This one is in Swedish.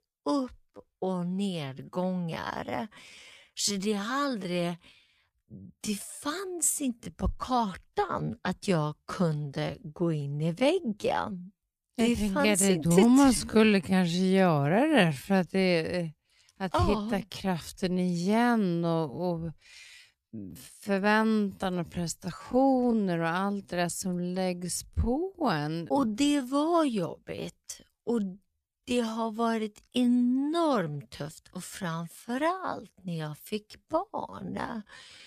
upp och nedgångar. Så det är aldrig... Det fanns inte på kartan att jag kunde gå in i väggen. Det jag fanns tänker inte. att det är då man skulle kanske göra det, för att, det, att hitta kraften igen och, och förväntan och prestationer och allt det där som läggs på en. Och det var jobbigt. Och Det har varit enormt tufft, och framförallt när jag fick barn.